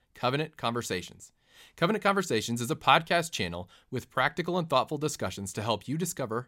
Covenant Conversations. Covenant Conversations is a podcast channel with practical and thoughtful discussions to help you discover